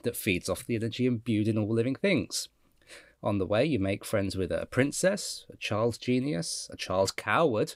that feeds off the energy imbued in all living things. On the way, you make friends with a princess, a child's genius, a child's coward,